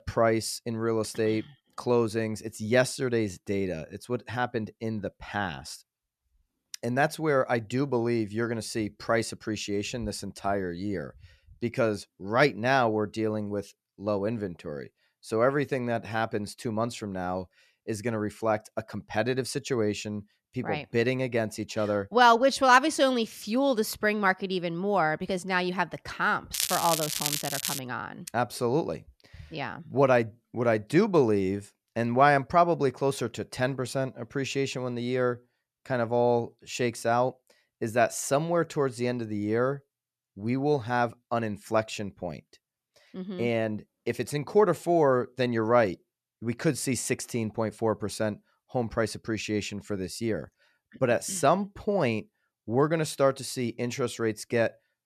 price in real estate closings it's yesterday's data it's what happened in the past and that's where i do believe you're going to see price appreciation this entire year because right now we're dealing with low inventory so everything that happens 2 months from now is gonna reflect a competitive situation, people right. bidding against each other. Well, which will obviously only fuel the spring market even more because now you have the comps for all those homes that are coming on. Absolutely. Yeah. What I what I do believe, and why I'm probably closer to ten percent appreciation when the year kind of all shakes out, is that somewhere towards the end of the year, we will have an inflection point. Mm-hmm. And if it's in quarter four, then you're right we could see 16.4% home price appreciation for this year but at some point we're going to start to see interest rates get